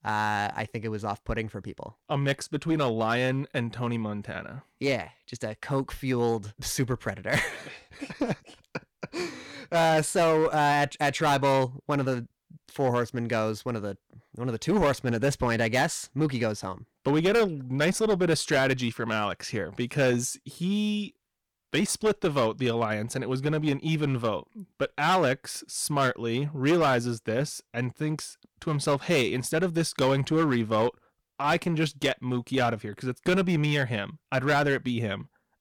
uh I think it was off-putting for people. A mix between a lion and Tony Montana. Yeah, just a coke-fueled super predator. uh, so uh, at at tribal one of the four horsemen goes, one of the one of the two horsemen at this point I guess, Mookie goes home. But we get a nice little bit of strategy from Alex here because he they split the vote, the alliance, and it was going to be an even vote. But Alex smartly realizes this and thinks to himself, hey, instead of this going to a revote, I can just get Mookie out of here because it's going to be me or him. I'd rather it be him.